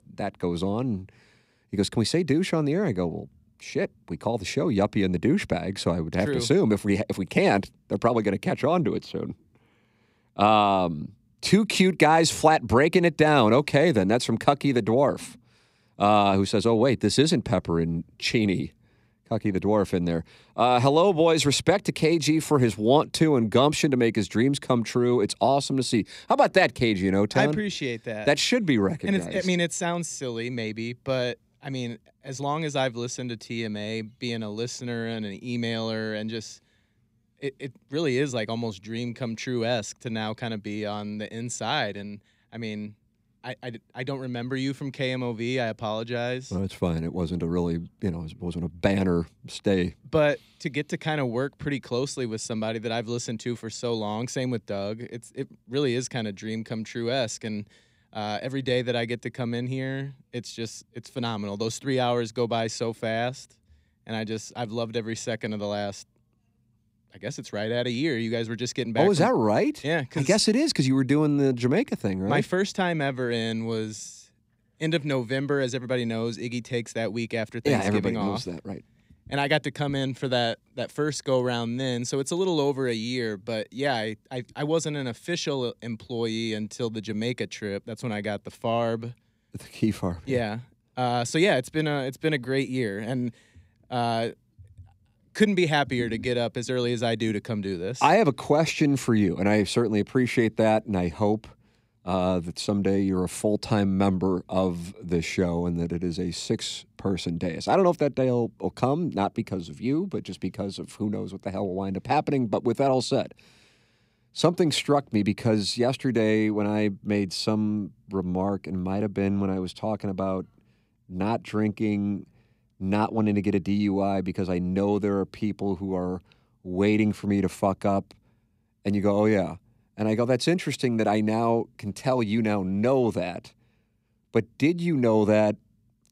that goes on. He goes, Can we say douche on the air? I go, Well, shit. We call the show Yuppie and the Douchebag. So I would have True. to assume if we, if we can't, they're probably going to catch on to it soon. Um, two cute guys flat breaking it down. Okay, then. That's from Cucky the Dwarf. Uh, who says oh wait this isn't pepper and cheney cocky the dwarf in there uh, hello boys respect to kg for his want-to and gumption to make his dreams come true it's awesome to see how about that kg you know 10? i appreciate that that should be recognized and it's, i mean it sounds silly maybe but i mean as long as i've listened to tma being a listener and an emailer and just it, it really is like almost dream come true-esque to now kind of be on the inside and i mean I, I, I don't remember you from KMOV. I apologize. Well, it's fine. It wasn't a really, you know, it wasn't a banner stay. But to get to kind of work pretty closely with somebody that I've listened to for so long, same with Doug, It's it really is kind of dream come true esque. And uh, every day that I get to come in here, it's just, it's phenomenal. Those three hours go by so fast. And I just, I've loved every second of the last. I guess it's right at a year. You guys were just getting back. Oh, is from- that right? Yeah. I guess it is because you were doing the Jamaica thing, right? My first time ever in was end of November, as everybody knows. Iggy takes that week after Thanksgiving off. Yeah, everybody off. knows that, right? And I got to come in for that that first go round then. So it's a little over a year, but yeah, I, I, I wasn't an official employee until the Jamaica trip. That's when I got the farb, the key farb. Yeah. yeah. Uh, so yeah, it's been a it's been a great year, and. Uh, couldn't be happier to get up as early as I do to come do this. I have a question for you, and I certainly appreciate that. And I hope uh, that someday you're a full time member of this show and that it is a six person day. I don't know if that day will come, not because of you, but just because of who knows what the hell will wind up happening. But with that all said, something struck me because yesterday when I made some remark, and might have been when I was talking about not drinking not wanting to get a DUI because I know there are people who are waiting for me to fuck up. And you go, oh, yeah. And I go, that's interesting that I now can tell you now know that. But did you know that